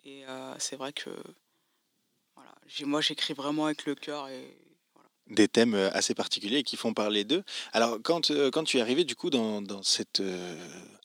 Et euh, c'est vrai que voilà, j'ai, moi j'écris vraiment avec le cœur et des thèmes assez particuliers et qui font parler d'eux. Alors, quand, quand tu es arrivé, du coup, dans, dans cette